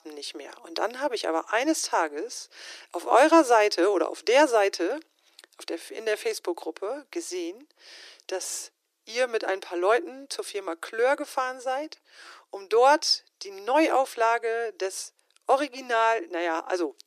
nicht mehr. Und dann habe ich aber eines Tages auf eurer Seite oder auf der Seite, auf der in der Facebook-Gruppe gesehen, dass ihr mit ein paar Leuten zur Firma Klör gefahren seid, um dort die Neuauflage des Original, naja, also